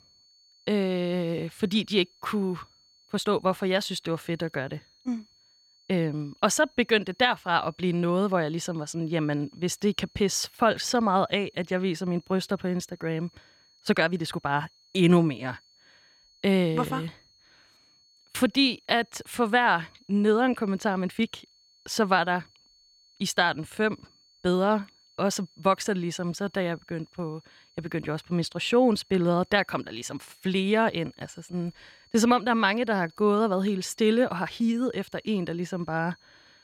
øh, fordi de ikke kunne forstå, hvorfor jeg synes, det var fedt at gøre det. Mm. Øhm, og så begyndte det derfra at blive noget, hvor jeg ligesom var sådan, jamen, hvis det kan pisse folk så meget af, at jeg viser mine bryster på Instagram, så gør vi det sgu bare endnu mere. Hvorfor? Øh, fordi at for hver nederen kommentar, man fik, så var der i starten fem bedre og så vokser det ligesom, så da jeg begyndte på, jeg begyndte jo også på menstruationsbilleder, der kom der ligesom flere ind. Altså sådan, det er som om, der er mange, der har gået og været helt stille, og har higget efter en, der ligesom bare